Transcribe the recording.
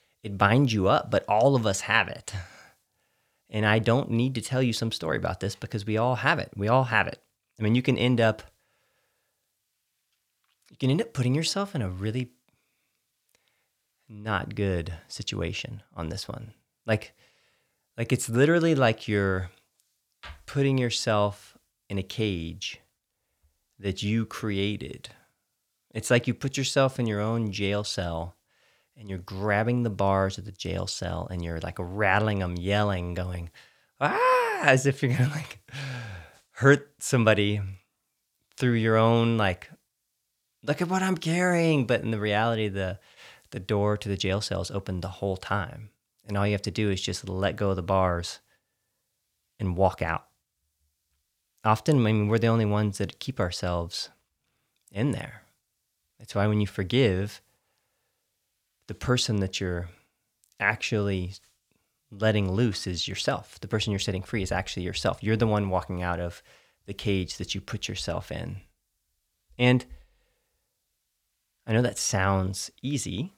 it binds you up, but all of us have it. And I don't need to tell you some story about this because we all have it. We all have it. I mean, you can end up you can end up putting yourself in a really not good situation on this one. Like like it's literally like you're putting yourself in a cage that you created. It's like you put yourself in your own jail cell and you're grabbing the bars of the jail cell and you're like rattling them, yelling, going, Ah as if you're gonna like hurt somebody through your own like look at what I'm carrying. But in the reality the the door to the jail cells open the whole time. and all you have to do is just let go of the bars and walk out. often, i mean, we're the only ones that keep ourselves in there. that's why when you forgive, the person that you're actually letting loose is yourself. the person you're setting free is actually yourself. you're the one walking out of the cage that you put yourself in. and i know that sounds easy.